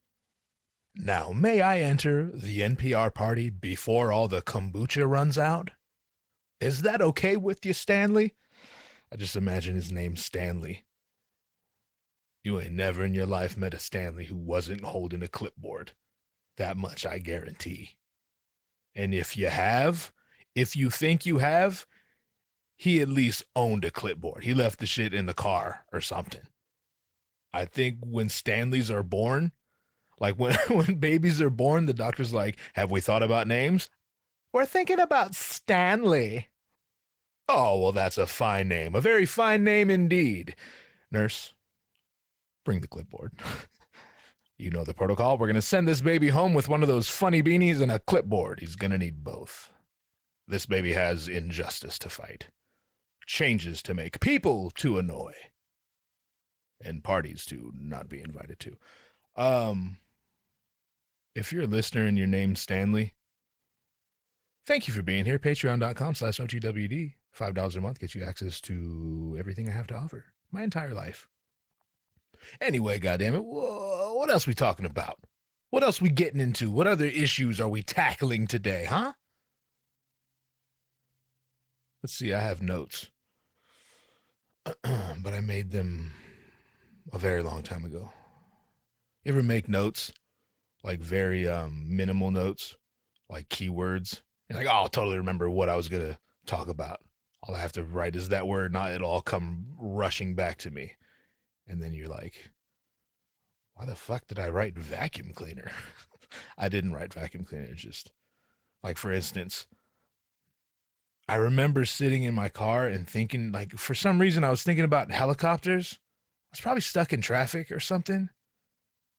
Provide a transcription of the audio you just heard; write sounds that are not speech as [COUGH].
now, may I enter the NPR party before all the kombucha runs out? Is that okay with you, Stanley? I just imagine his name's Stanley. You ain't never in your life met a Stanley who wasn't holding a clipboard that much, I guarantee. And if you have, if you think you have, he at least owned a clipboard. He left the shit in the car or something. I think when Stanleys are born, like when, when babies are born, the doctor's like, Have we thought about names? We're thinking about Stanley. Oh, well, that's a fine name. A very fine name indeed. Nurse, bring the clipboard. [LAUGHS] you know the protocol. We're going to send this baby home with one of those funny beanies and a clipboard. He's going to need both. This baby has injustice to fight, changes to make, people to annoy, and parties to not be invited to. Um, if you're a listener and your name's stanley thank you for being here patreon.com slash $5 a month gets you access to everything i have to offer my entire life anyway goddamn it what else are we talking about what else are we getting into what other issues are we tackling today huh let's see i have notes [CLEARS THROAT] but i made them a very long time ago you ever make notes like very um, minimal notes, like keywords. And like, oh, I'll totally remember what I was going to talk about. All I have to write is that word, not it'll all come rushing back to me. And then you're like, why the fuck did I write vacuum cleaner? [LAUGHS] I didn't write vacuum cleaner. It's just like, for instance, I remember sitting in my car and thinking, like, for some reason, I was thinking about helicopters. I was probably stuck in traffic or something